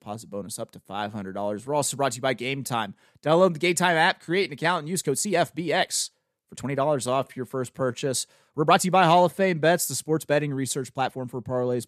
bonus up to $500. We're also brought to you by Game Time. Download the Game Time app, create an account, and use code CFBX for $20 off your first purchase we're brought to you by hall of fame bets the sports betting research platform for parlays